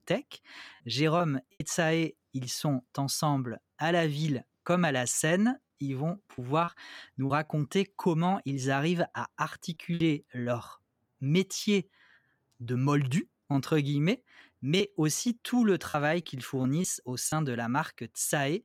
Jérôme et Tsae, ils sont ensemble à la ville comme à la scène, ils vont pouvoir nous raconter comment ils arrivent à articuler leur métier de moldu, entre guillemets, mais aussi tout le travail qu'ils fournissent au sein de la marque TSAE.